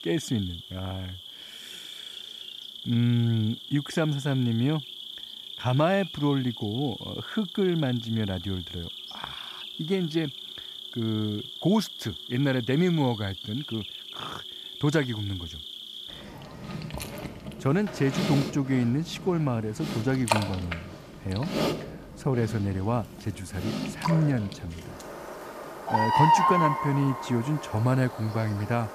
있는. 아. 음, 육4사님이요 가마에 불 올리고 흙을 만지며 라디오를 들어요. 아, 이게 이제 그 고스트 옛날에 데미무어가 했던 그 도자기 굽는 거죠. 저는 제주 동쪽에 있는 시골 마을에서 도자기 공방을 해요. 서울에서 내려와 제주살이 3년 차입니다. 건축가 남편이 지어준 저만의 공방입니다.